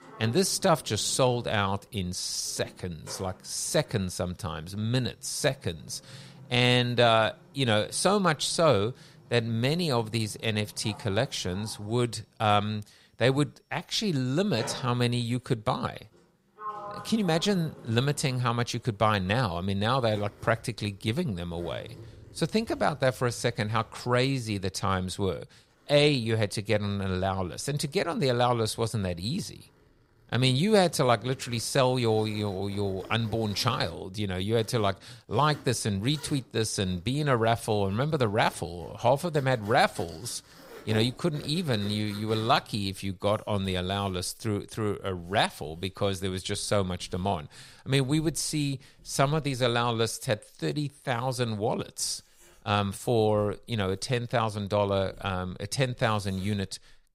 and this stuff just sold out in seconds, like seconds sometimes, minutes, seconds. And, uh, you know, so much so that many of these NFT collections would, um, they would actually limit how many you could buy. Can you imagine limiting how much you could buy now? I mean, now they're like practically giving them away. So think about that for a second, how crazy the times were. A, you had to get on an allow list. And to get on the allow list wasn't that easy. I mean you had to like literally sell your your your unborn child, you know you had to like like this and retweet this and be in a raffle and remember the raffle half of them had raffles you know you couldn't even you you were lucky if you got on the allow list through through a raffle because there was just so much demand i mean we would see some of these allow lists had thirty thousand wallets um, for you know a ten thousand um, dollar a ten thousand unit.